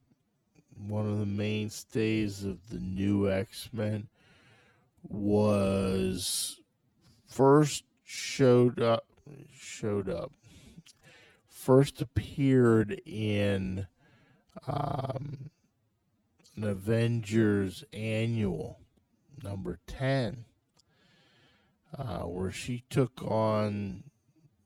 one of the mainstays of the new x-men was first showed up showed up first appeared in um an Avengers Annual number ten, uh, where she took on,